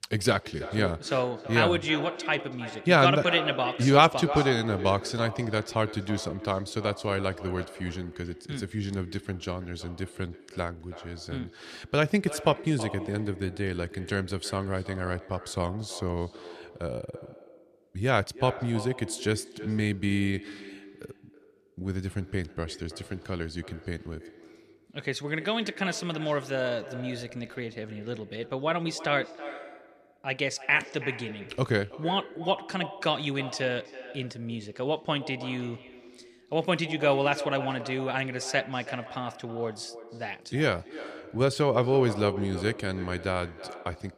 exactly so, yeah so yeah. how would you what type of music you yeah, gotta put it in a box you have box. to put it in a box and i think that's hard to do sometimes so that's why i like the word fusion because it's, it's mm. a fusion of different genres and different languages and mm. but i think it's pop music at the end of the day like in terms of songwriting i write pop songs so uh, yeah it's pop music it's just maybe with a different paintbrush there's different colors you can paint with okay so we're going to go into kind of some of the more of the the music and the creativity a little bit but why don't we start i guess at the beginning okay what what kind of got you into into music at what point did you at what point did you go well that's what i want to do i'm going to set my kind of path towards that yeah well so I've always loved music and my dad I think